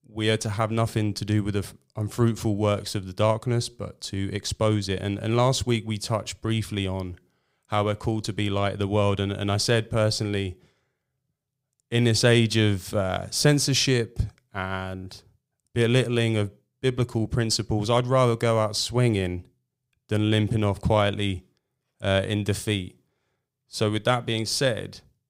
we are to have nothing to do with the unfruitful works of the darkness, but to expose it. And and last week we touched briefly on how we're called to be light like the world. And, and I said personally, in this age of uh, censorship and belittling of, Biblical principles. I'd rather go out swinging than limping off quietly uh, in defeat. So, with that being said, uh,